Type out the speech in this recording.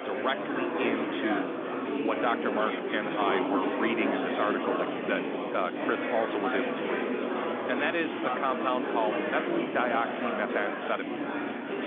directly into what dr mark and i were reading in this article that, that mm-hmm. uh, chris also was able to read and that is a compound called methylene dioxymethamphetamine